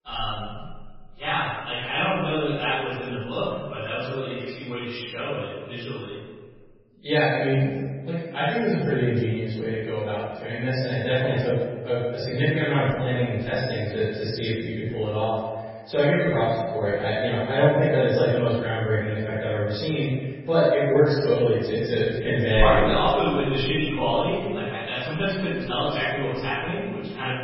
Um, yeah, like I don't know that that was in the book, but that was a really interesting way to show it visually. Yeah, I mean, like I think this is a pretty ingenious way to go about doing this, and it definitely took a, a significant amount of planning and testing to to see if you could pull it off. So I give him props for it. I you know, I don't think that it's like the most groundbreaking effect I've ever seen, but it works totally to to convey. Part of it also in the shitty quality, like I, I sometimes couldn't tell exactly what was happening, which kind of